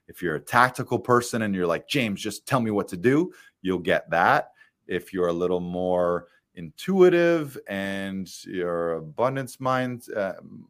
if you're a tactical person and you're like James, just tell me what to do, you'll get that. If you're a little more intuitive and your abundance mind